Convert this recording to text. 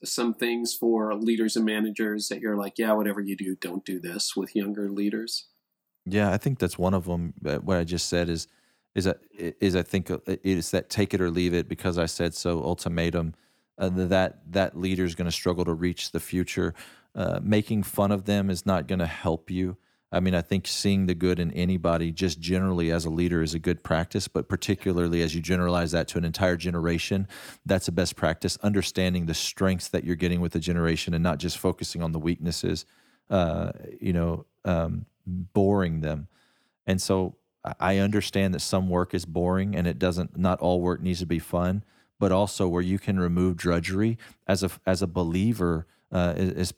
Some things for leaders and managers that you're like, "Yeah, whatever you do, don't do this with younger leaders." Yeah, I think that's one of them. What I just said is. Is, a, is I think it's that take it or leave it because I said so ultimatum uh, that that leader is going to struggle to reach the future. Uh, making fun of them is not going to help you. I mean, I think seeing the good in anybody, just generally as a leader, is a good practice. But particularly as you generalize that to an entire generation, that's a best practice. Understanding the strengths that you're getting with the generation and not just focusing on the weaknesses, uh, you know, um, boring them, and so. I understand that some work is boring, and it doesn't. Not all work needs to be fun, but also where you can remove drudgery. As a as a believer, uh, is